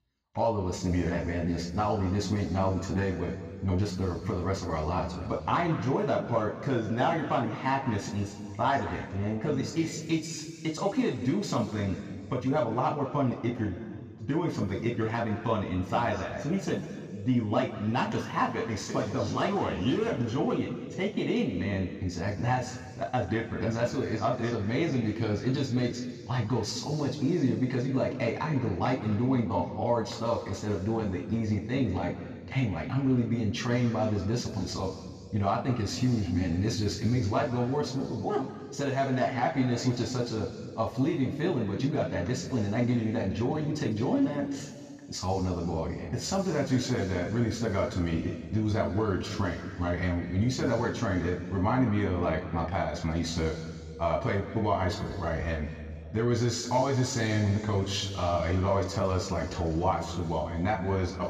all of us to do that, man. Just not only this week, not only today, but you know, just the for the rest of our lives, man. But I enjoy that part because now you're finding happiness inside exactly. of it because it's, it's it's it's okay to do something, but you have a lot more fun if you're. Doing something if you're having fun inside exactly. that. So he said, delight, not just habit, but the yeah, Enjoy it. Take it in, man. Exactly. That's that's different. That's what exactly. it's, it's amazing because it just makes life go so much easier because you're like, hey, I delight in doing the hard stuff instead of doing the easy things. Like, dang, like I'm really being trained by this discipline. So, you know, I think it's huge, man. And it's just, it makes life go more smooth you know? instead of having that happiness, Light. which is such a, a fleeting feeling, but you got that discipline, and that gives you that joy. and You take joy in that; it's a whole another ball game. It's something that you said that really stuck out to me. It, it was that word train, right? And when you said that word train, it reminded me of like my past when I used to uh, play football high school, right? And there was this always this saying when the coach; uh, he would always tell us like to watch the ball, and that was a